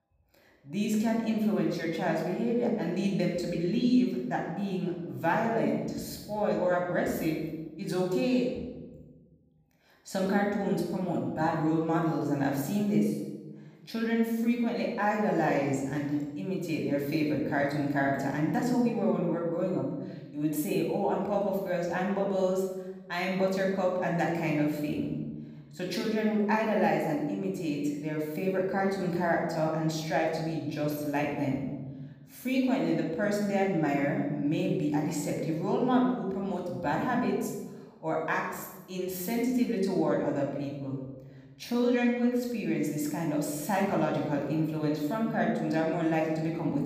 These can influence your child's behavior and lead them to believe that being violent, spoiled, or aggressive is okay. Some cartoons promote bad role models, and I've seen this. Children frequently idolize and imitate their favorite cartoon character, and that's how we were when we were growing up. You would say, Oh, on Pop Off Girls, I'm Bubbles, I'm Buttercup, and that kind of thing. So, children would idolize and imitate their favorite cartoon character and strive to be just like them. Frequently, the person they admire may be a deceptive role model who promotes bad habits or acts insensitively toward other people. Children who experience this kind of psychological influence from cartoons are more likely to become